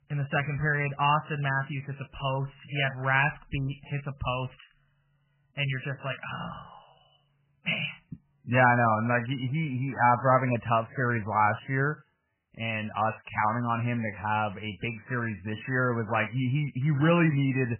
in the second period, Austin Matthews hits a post. he had Rask beat hits a post and you're just like, oh man, yeah, I know and like he he after having a tough series last year and us counting on him to have a big series this year, it was like he he, he really needed